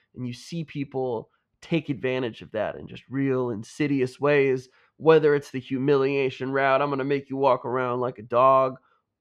And you see people take advantage of that in just real insidious ways, whether it's the humiliation route, I'm going to make you walk around like a dog,